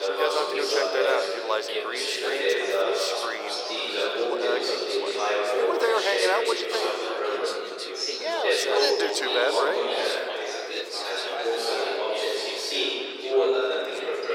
So you guys will have to go check that out, utilizing green screens and full screen play, uh, gameplay. You were there hanging out. What'd you think? Yeah, it was. A, I didn't do too a, bad, right? Yeah, I, I was, yeah. It was great.